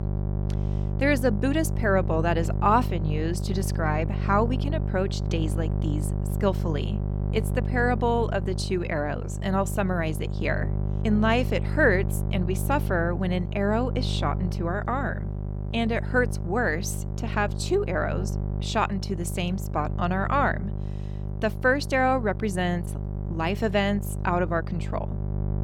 There is a Buddhist parable that is often used to describe how we can approach days like these skillfully. It's the parable of the two arrows, and I'll summarize it here. In life it hurts and we suffer when an arrow is shot into our arm. And it hurts worse to have two arrows shot into the same spot on our arm. The first arrow represents life events out of our control.